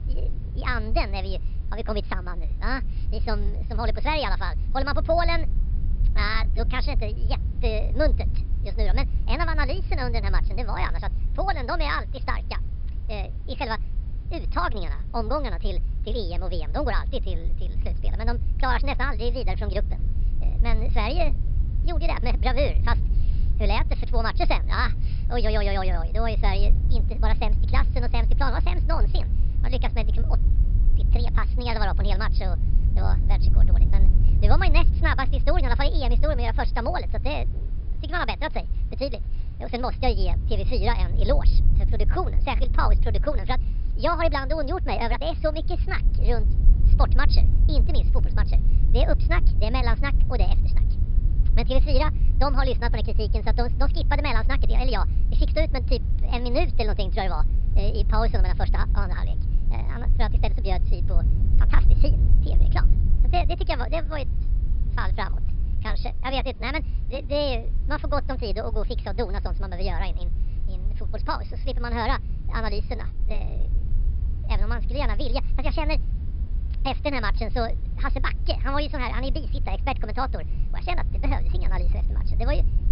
i anden är vi ju har vi kommit samman nu? Va? Vi som, som håller på Sverige i alla fall. Håller man på Polen, nah, då kanske det är inte är jättemuntert just nu. Då. Men en av analyserna under den här matchen det var ju annars att Polen, de är alltid starka eh, i själva uttagningarna, omgångarna till, till EM och VM. De går alltid till, till slutspel, men de klarar sig nästan aldrig vidare från gruppen. Eh, men Sverige gjorde ju det med bravur, fast hur lät det för två matcher sen? Ja. Oj, oj, oj, oj, oj, oj, då var ju Sverige inte bara sämst i klassen och sämst i plan, de var sämst någonsin. Man lyckas med liksom 83 passningar eller vad det var på en hel match och det var dåligt. Men nu var man ju näst snabbast i historien, i alla fall i EM historien, med att göra första målet så att det tycker man har bättrat sig betydligt. Och sen måste jag ge TV4 en Lås för produktionen, särskilt pausproduktionen. för att Jag har ibland ongjort mig över att det är så mycket snack runt sportmatcher, inte minst fotbollsmatcher. Det är uppsnack, det är mellansnack och det är eftersnack. Men TV4 de har lyssnat på den här kritiken så att de, de skippade mellansnacket, eller ja, vi fixade ut med typ en minut eller någonting tror jag det var i pausen mellan första och andra halvlek. För att istället så bjöds vi på fantastiskt fin tv-reklam. Så det, det tycker jag var, det var ett fall framåt. Kanske. Jag vet inte, nej men det, det är ju, man får gott om tid att gå och fixa och dona sånt som man behöver göra i en in, in fotbollspaus. Så slipper man höra analyserna. Det, även om man skulle gärna vilja. Fast jag känner efter den här matchen så Hasse Backe, han, var ju sån här, han är ju bisittare, expertkommentator. Jag kände att det behövdes inga analyser efter matchen. Det var ju